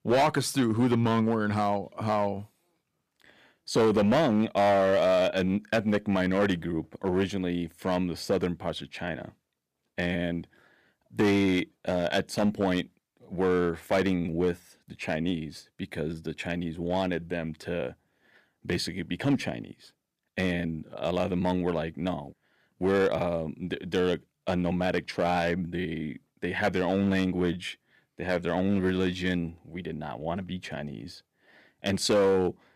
Walk us through who the Hmong were and how how so the Hmong are uh, an ethnic minority group originally from the southern parts of china and they uh, at some point were fighting with the chinese because the chinese wanted them to basically become chinese and a lot of the Hmong were like no we're uh, they're a nomadic tribe they they have their own language they have their own religion we did not want to be chinese and so